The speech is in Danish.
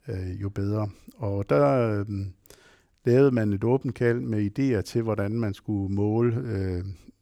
jo bedre. Og der øh, lavede man et åbent kald med idéer til, hvordan man skulle måle. Øh,